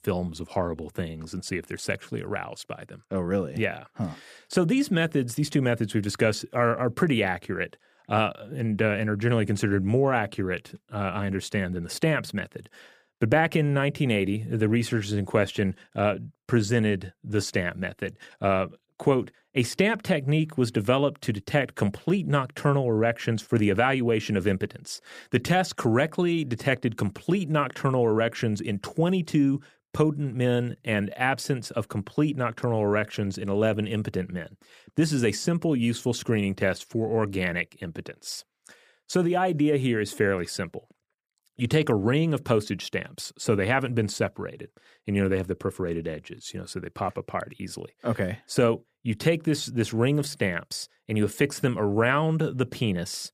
films of horrible things and see if they're sexually aroused by them. Oh, really? Yeah. Huh. So these methods, these two methods we've discussed, are, are pretty accurate uh, and uh, and are generally considered more accurate. Uh, I understand than the stamps method. But back in 1980, the researchers in question uh, presented the stamp method. Uh, quote A stamp technique was developed to detect complete nocturnal erections for the evaluation of impotence. The test correctly detected complete nocturnal erections in 22 potent men and absence of complete nocturnal erections in 11 impotent men. This is a simple, useful screening test for organic impotence. So the idea here is fairly simple. You take a ring of postage stamps, so they haven't been separated, and you know they have the perforated edges, you know, so they pop apart easily. Okay. So you take this this ring of stamps and you affix them around the penis uh,